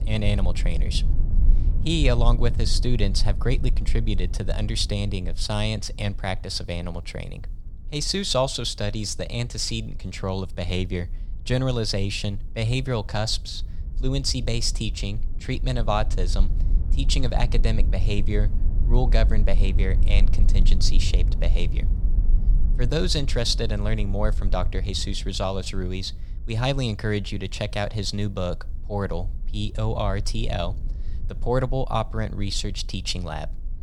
and animal trainers. He, along with his students, have greatly contributed to the understanding of science and practice of animal training. Jesus also studies the antecedent control of behavior, generalization, behavioral cusps, fluency based teaching, treatment of autism, teaching of academic behavior, Rule governed behavior, and contingency shaped behavior. For those interested in learning more from Dr. Jesus Rosales Ruiz, we highly encourage you to check out his new book, Portal, P O R T L, The Portable Operant Research Teaching Lab,